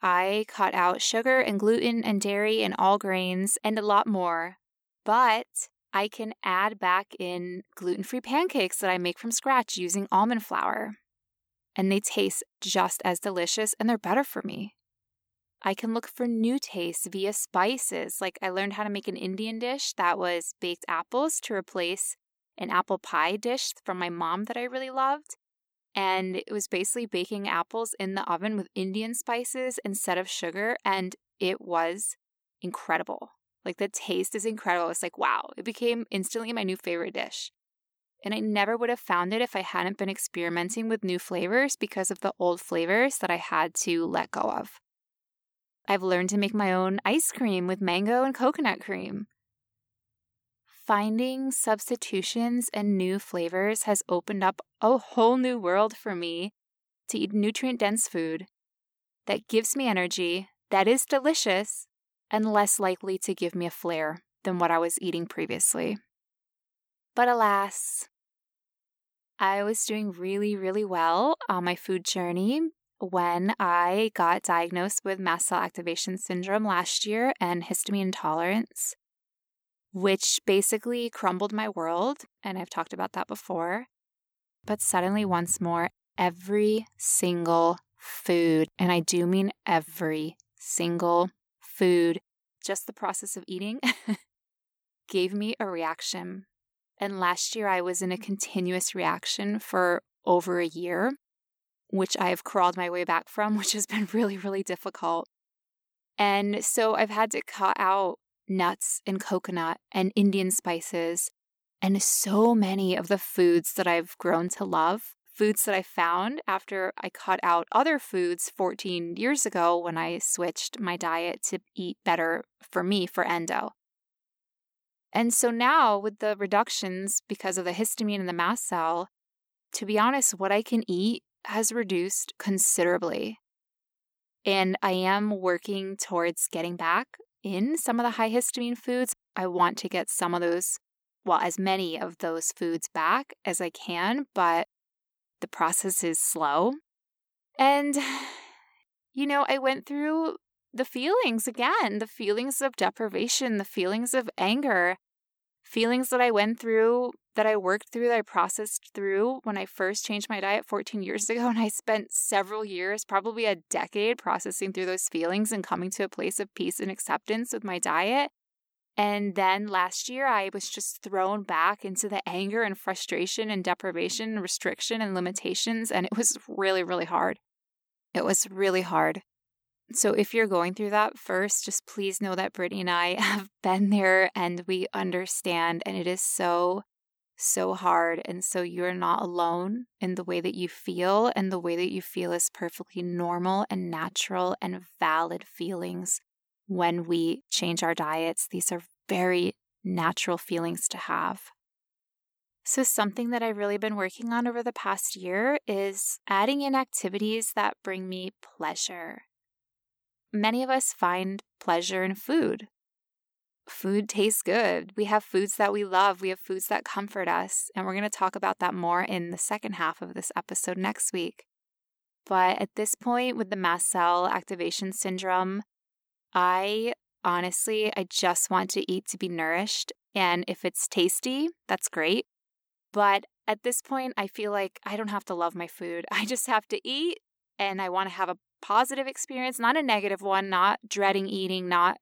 I cut out sugar and gluten and dairy and all grains and a lot more, but I can add back in gluten free pancakes that I make from scratch using almond flour. And they taste just as delicious and they're better for me. I can look for new tastes via spices. Like I learned how to make an Indian dish that was baked apples to replace an apple pie dish from my mom that I really loved. And it was basically baking apples in the oven with Indian spices instead of sugar. And it was incredible. Like the taste is incredible. It's like, wow, it became instantly my new favorite dish. And I never would have found it if I hadn't been experimenting with new flavors because of the old flavors that I had to let go of. I've learned to make my own ice cream with mango and coconut cream finding substitutions and new flavors has opened up a whole new world for me to eat nutrient dense food that gives me energy that is delicious and less likely to give me a flare than what i was eating previously but alas i was doing really really well on my food journey when i got diagnosed with mast cell activation syndrome last year and histamine intolerance which basically crumbled my world. And I've talked about that before. But suddenly, once more, every single food, and I do mean every single food, just the process of eating, gave me a reaction. And last year, I was in a continuous reaction for over a year, which I have crawled my way back from, which has been really, really difficult. And so I've had to cut out. Nuts and coconut and Indian spices, and so many of the foods that I've grown to love, foods that I found after I cut out other foods 14 years ago when I switched my diet to eat better for me for endo. And so now, with the reductions because of the histamine and the mast cell, to be honest, what I can eat has reduced considerably. And I am working towards getting back. In some of the high histamine foods. I want to get some of those, well, as many of those foods back as I can, but the process is slow. And, you know, I went through the feelings again the feelings of deprivation, the feelings of anger. Feelings that I went through, that I worked through, that I processed through when I first changed my diet 14 years ago. And I spent several years, probably a decade, processing through those feelings and coming to a place of peace and acceptance with my diet. And then last year, I was just thrown back into the anger and frustration and deprivation and restriction and limitations. And it was really, really hard. It was really hard. So, if you're going through that first, just please know that Brittany and I have been there and we understand. And it is so, so hard. And so, you are not alone in the way that you feel. And the way that you feel is perfectly normal and natural and valid feelings when we change our diets. These are very natural feelings to have. So, something that I've really been working on over the past year is adding in activities that bring me pleasure many of us find pleasure in food food tastes good we have foods that we love we have foods that comfort us and we're going to talk about that more in the second half of this episode next week but at this point with the mast cell activation syndrome i honestly i just want to eat to be nourished and if it's tasty that's great but at this point i feel like i don't have to love my food i just have to eat and i want to have a Positive experience, not a negative one, not dreading eating, not